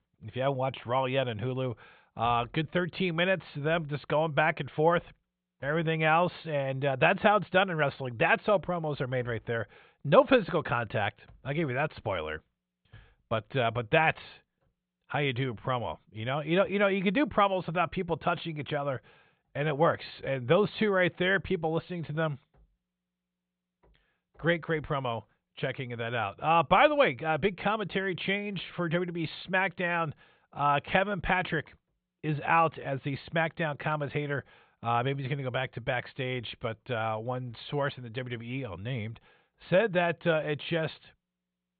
if you haven't watched Raw yet on Hulu, uh, good thirteen minutes. of Them just going back and forth, everything else, and uh, that's how it's done in wrestling. That's how promos are made right there. No physical contact. I will give you that spoiler, but uh, but that's how you do a promo, you know? You know you know you can do promos without people touching each other and it works. And those two right there, people listening to them. Great great promo checking that out. Uh by the way, a big commentary change for WWE Smackdown. Uh Kevin Patrick is out as the Smackdown commentator. Uh maybe he's going to go back to backstage, but uh one source in the WWE all oh, named said that uh, it just